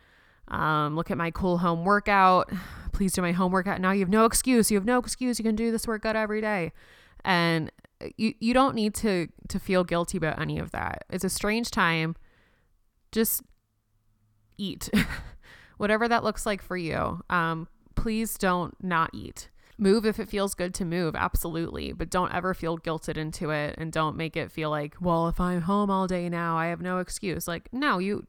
um, look at my cool home workout please do my home workout now you have no excuse you have no excuse you can do this workout every day and you, you don't need to to feel guilty about any of that it's a strange time just eat whatever that looks like for you um, please don't not eat move if it feels good to move absolutely but don't ever feel guilted into it and don't make it feel like well if i'm home all day now i have no excuse like no you